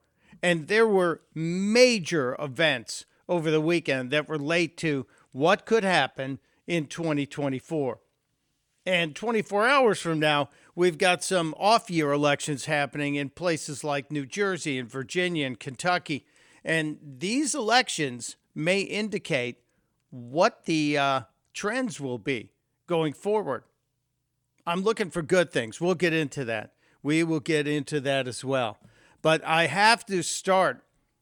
And there were major events over the weekend that relate to what could happen in 2024. And 24 hours from now, we've got some off year elections happening in places like New Jersey and Virginia and Kentucky. And these elections may indicate what the uh, trends will be going forward. I'm looking for good things. We'll get into that. We will get into that as well, but I have to start